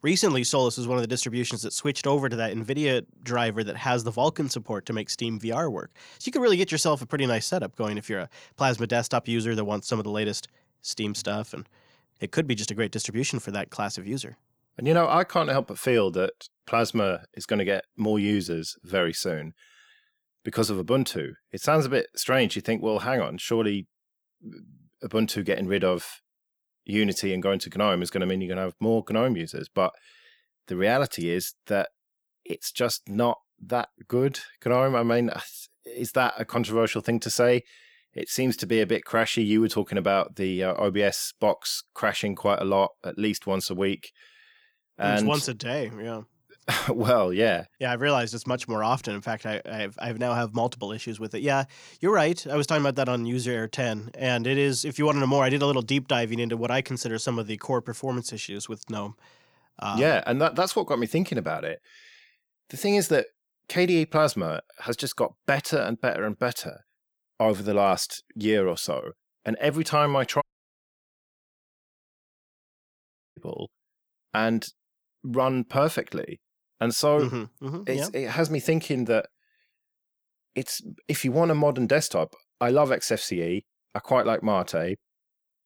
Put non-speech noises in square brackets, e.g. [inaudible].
recently, Solus was one of the distributions that switched over to that NVIDIA driver that has the Vulkan support to make Steam VR work. So you could really get yourself a pretty nice setup going if you're a Plasma desktop user that wants some of the latest Steam stuff. And it could be just a great distribution for that class of user. And you know, I can't help but feel that Plasma is going to get more users very soon because of Ubuntu. It sounds a bit strange. You think, well, hang on, surely. Ubuntu getting rid of Unity and going to gnome is going to mean you're going to have more gnome users but the reality is that it's just not that good gnome I mean is that a controversial thing to say it seems to be a bit crashy you were talking about the uh, OBS box crashing quite a lot at least once a week and it's once a day yeah [laughs] well, yeah, yeah. I've realized it's much more often. In fact, I, I've, I've now have multiple issues with it. Yeah, you're right. I was talking about that on User Air 10, and it is. If you want to know more, I did a little deep diving into what I consider some of the core performance issues with GNOME. Uh, yeah, and that, that's what got me thinking about it. The thing is that KDE Plasma has just got better and better and better over the last year or so, and every time I try stable and run perfectly. And so mm-hmm, mm-hmm, it's, yeah. it has me thinking that it's, if you want a modern desktop, I love XFCE. I quite like Mate,